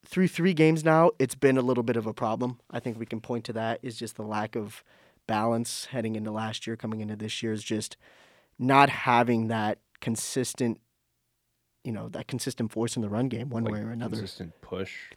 through three games now it's been a little bit of a problem i think we can point to that is just the lack of balance heading into last year coming into this year is just not having that consistent you know that consistent force in the run game one like way or another consistent push